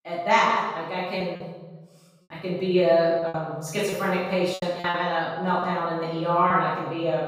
at that. Like I can I can be a um schizophrenic patient having a meltdown in the ER and I can be a